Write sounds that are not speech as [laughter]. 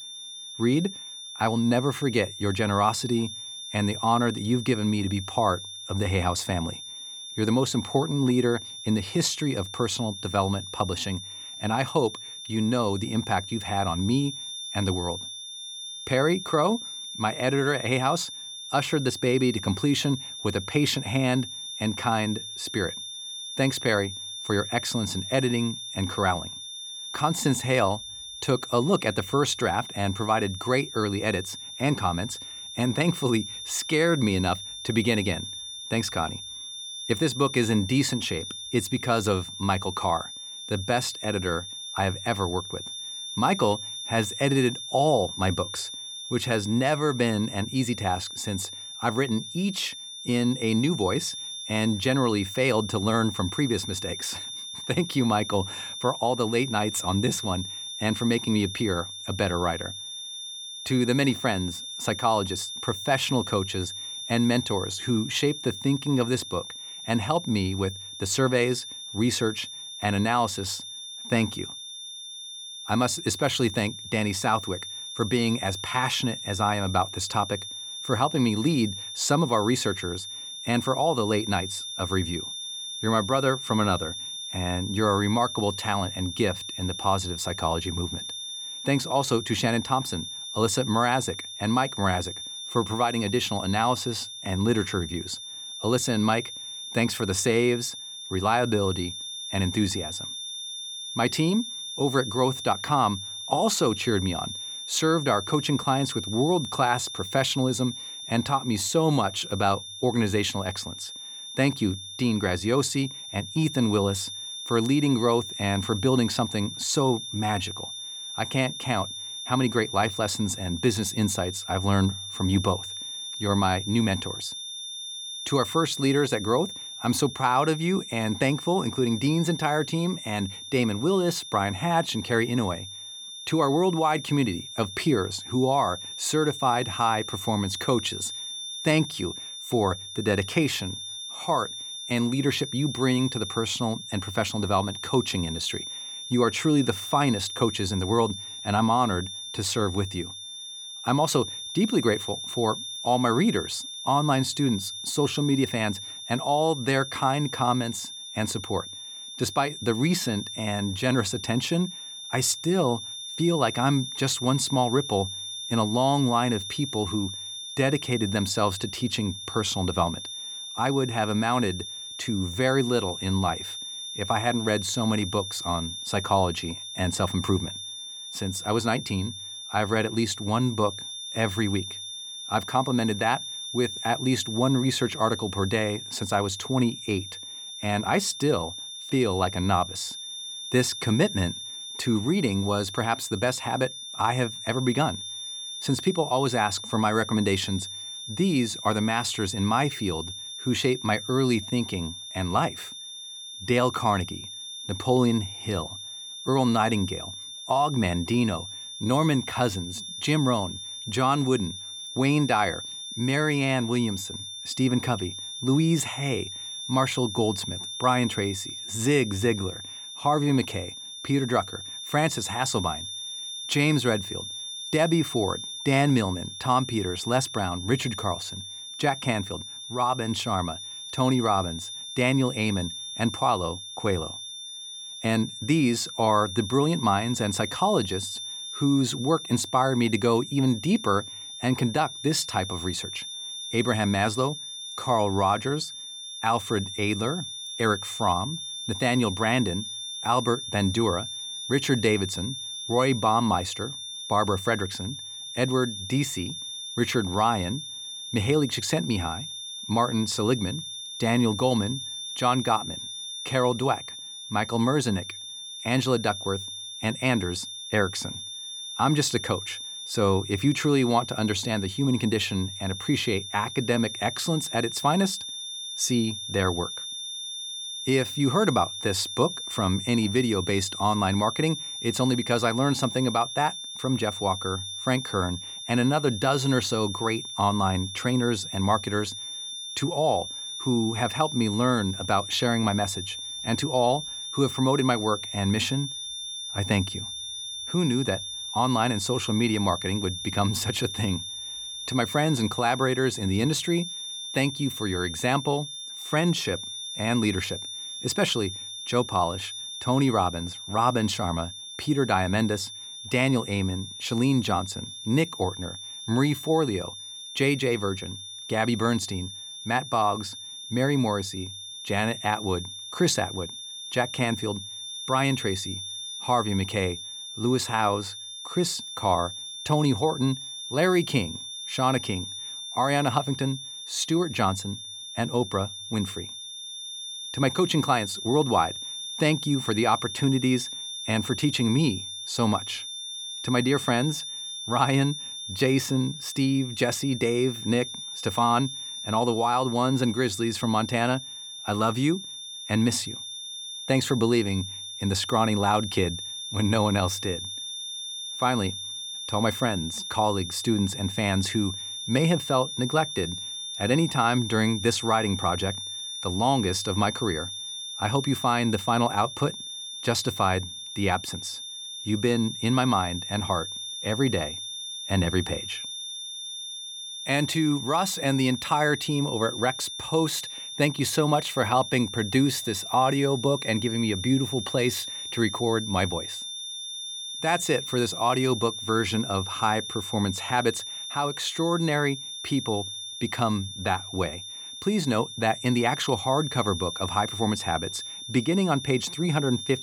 Reed, I will never forget your generosity and the honor that you've given me to be part of the Hay House family. You're the most important leader in the history of personal development publishing, and I hope you know the impact you've had on me and the world. Perry Crow, my editor at Hay House, ushered this baby to completion with a patient hand and kind spirit. Thanks, Perry, for your excellence in editing and corralling. Constance Hale took a look at the first draft and provided great early edits and comments, and thankfully scared me enough to begin again. Thanks, Connie. If this book is in decent shape, it's because of Michael Carr, the best editor I have ever worked with. Michael has edited all my books, which has never been an easy task since I've written each in a new voice. And generally failed to learn from previous mistakes. [laughs] thank you, Michael, for all the late nights on this one and for making me appear a better writer. To the many friends, psychologists, professional coaches, and mentors who shaped the thinking of this book and helped me with the surveys, research, and analysis, thank you. I must especially thank Danny Southwick for being as passionate as I am about this topic, for helping me lead some of our researchers. And for all the late nights of review. You're my brother from another, and you're a remarkable talent and gift in the positive psychology movement. Thanks also to Shannon Thompson, Alyssa Morazik, and Mike Morazik for providing additional analysis and literature reviews. Alyssa and Mike, thanks for the saves, reliability, and enthusiasm. My team over at growth.com also cheered me on. Served our coaching clients with world class professionalism and taught me so much about organizational excellence. Thank you, Dean Graziosi and Ethan Willis, for leading growth and for building something so magical. I can't count how many great life lessons and business insights I've learned from you both. You're my new mentors. To our first leaders at growth, I'm so proud of you and thankful, including Dean's entire team and Damon Willis, Brian Hatch, and Kerry Inouye. To our worldwide community of peers who are certified high performance coaches, thank you for the dedication, heart, and leadership you bring to the personal and professional development coaching industry. You are truly the finest coaches in the world, and I'm honored to serve with you. I'm also deeply grateful for all my readers, online students, social media fans, and all their kind comments and support. Despite the recent and generous attention, I still Feel like I'm just one small ripple in a long line of people who dedicated themselves to teaching personal development. I would have amounted to very little in life if I hadn't read so many books on psychology and self improvement. Since I was 19, I've read at least one book every week. I've complemented that with at least one research article per day since I was 28, and I still feel like a novice. This commitment. To reading was perhaps the best habit I have ever begun. Since people always ask for my recommendations, these are the masters in my field who shaped my early thinking and life Dale Carnegie, Napoleon Hill, Earl Nightingale, Aug Mandino, Norman Cousins, Jim Rohn, John Wooden, Wayne Dyer, Mary Ann Williamson, Stephen Covey, Louise Hay, Marshall Goldsmith, Brian Tracy, Zig Ziglar, Harvey McKay. Peter Drucker, Francis Hasselbein, James Redfield, Debbie Ford, Dan Millman, Tom Peters, Les Brown, Richard Carlson, Jack Canfield, Robin Sharma, Tony Robbins, Daniel Amon, and Paolo Coelho. And these are the brilliant minds and psychologists whose work inspired me to go even deeper and conduct this type of research Abraham Maslow, Carl Rogers, Alfred Adler, Eric Fromm, Nathaniel Brandon. Albert Bandura, Richard Davidson, Roy Baumeister, Barbara Fredrickson, Edward Deci, Richard Ryan, Mihaly Csikszentmihalyi, Martin Seligman, Daniel Goleman, John Gottman, Carol Dweck, Michael Merzenich, Angela Duckworth, and Anders Erickson. I'm just a coach. So if you truly want to understand the human condition and appreciate academic excellence at its finest, see their work. If you heard about this book from any video based online marketing, it's only because I learned something about that from Jeff Walker, Frank Kern, and another dozen or so great online trainers and marketers. To all who have helped me learn about sharing my message, and to all who have promoted my work and mission, I thank you. Who knew that online and social media marketing would become such a thing? To my friends and collaborators in the industry, thank you for your example, friendship, and leadership especially joe polish tony robbins robin sharma peter diamandis daniel Amon, shalene johnson nick ortner marie forleo jj virgin gabby bernstein matt boggs mary morrissey janet atwood chris atwood jack canfield brian tracy harvey mckay lewis howes chris carr tony horton larry king shauna king ariana huffington stuart johnson and oprah winfrey to my coaching clients worldwide, thank you for the opportunities and for teaching me so much. To my dear friends, Ryan, Jason, Steve, Jesse, Dave, Nick, Stefan, and all the wild ones and grizzlies from Montana, I love you and miss you. Thanks for believing in the scrawny loud kid when no one else did. Finally, to all my friends, colleagues, students, and fans who may have felt neglected at any time during this writing project. The longest of my career. I hope you find the final output justified the absence. You've been in my mind and heart every day and every page. And to Russ and the entire team over at Rex Post, thank you so much for helping produce this audiobook and giving me a beautiful place to record my voice. That's it for this audiobook version of High Performance Habits How Extraordinary People Become That Way please note that in the actual hardcover book of high performance habits beginning on page